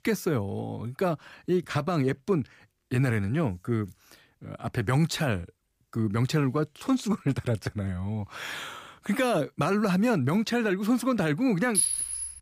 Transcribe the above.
그러니까, 이 가방 예쁜, 옛날에는요, 그, 앞에 명찰, 그 명찰과 손수건을 달았잖아요. 그러니까 말로 하면 명찰 달고 손수건 달고 그냥